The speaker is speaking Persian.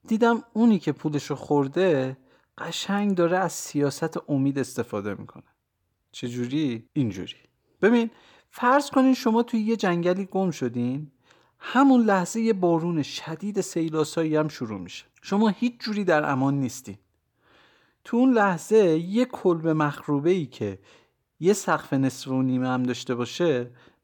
دیدم اونی که پولش رو خورده قشنگ داره از سیاست امید استفاده میکنه چجوری؟ اینجوری ببین فرض کنین شما توی یه جنگلی گم شدین همون لحظه یه بارون شدید سیلاسایی هم شروع میشه شما هیچ جوری در امان نیستین تو اون لحظه یه کلب ای که یه سقف نسرونیمه هم داشته باشه